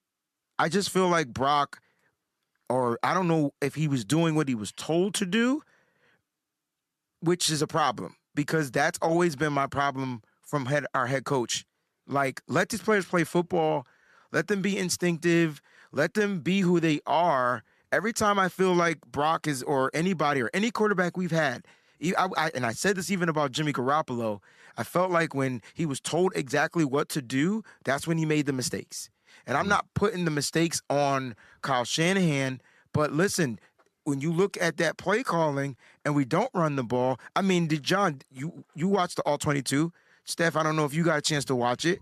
I just feel like Brock, or I don't know if he was doing what he was told to do. Which is a problem because that's always been my problem from head, our head coach. Like, let these players play football, let them be instinctive, let them be who they are. Every time I feel like Brock is, or anybody, or any quarterback we've had, I, I, and I said this even about Jimmy Garoppolo, I felt like when he was told exactly what to do, that's when he made the mistakes. And I'm not putting the mistakes on Kyle Shanahan, but listen. When you look at that play calling, and we don't run the ball, I mean, did John you you watched the All Twenty Two, Steph? I don't know if you got a chance to watch it.